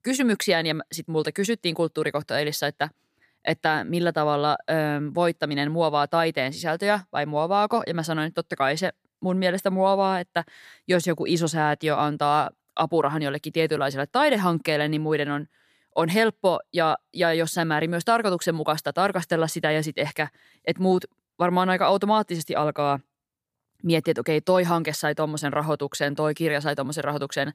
kysymyksiään. Ja sitten multa kysyttiin kulttuurikohta että, että, millä tavalla ö, voittaminen muovaa taiteen sisältöä vai muovaako. Ja mä sanoin, että totta kai se mun mielestä muovaa, että jos joku iso säätiö antaa apurahan jollekin tietynlaiselle taidehankkeelle, niin muiden on, on, helppo ja, ja jossain määrin myös tarkoituksenmukaista tarkastella sitä ja sitten ehkä, että muut varmaan aika automaattisesti alkaa – miettii, että okei, okay, toi hanke sai tommosen rahoituksen, toi kirja sai tommosen rahoituksen,